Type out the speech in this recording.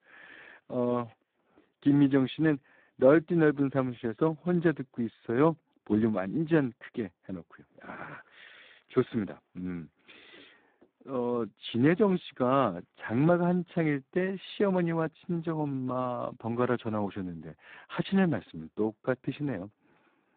어. 어. 김미정 씨는 넓디넓은 사무실에서 혼자 듣고 있어요. 볼륨 완전 크게 해놓고요. 아. 좋습니다. 음, 어 진혜정 씨가 장마 가 한창일 때 시어머니와 친정 엄마 번갈아 전화 오셨는데 하시는 말씀은 똑같으시네요.